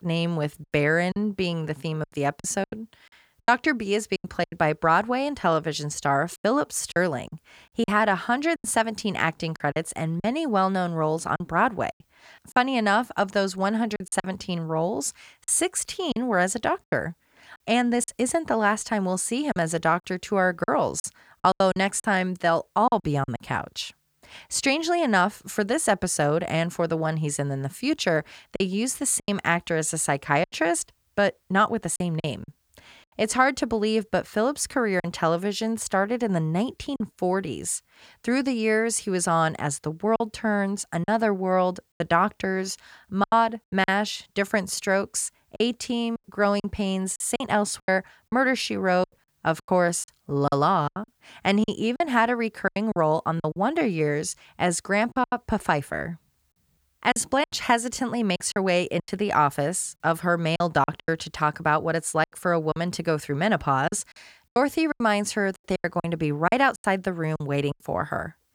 name with Baron being the theme of the episode. Dr. B is being played by Broadway and television star Philip Sterling. He had 117 acting credits and many well known roles on Broadway. Funny enough, of those 117 roles, 16 were as a doctor. And this isn't the last time we'll see him as a doctor to our girls, although next time they'll all be on the couch. Strangely enough, for this episode and for the one he's in in the future, they use the same actor as a psychiatrist, but not with the same name. It's hard to believe, but Philip's career in television started in the 1940s. Through the years, he was on as the world turns, another world, the Doctors, Maud, Mash, Different Strokes, A Team, Growing Pains, Saint Elsewhere, Murder She Wrote, of course, La La, and he even had a recurring role on The Wonder Years as Grandpa Pfeiffer. As Blanche hesitantly makes her way into the office of her male doctor to talk about what it's like for a woman to go through menopause, Dorothy reminds her that they are going to be right outside the room waiting for her.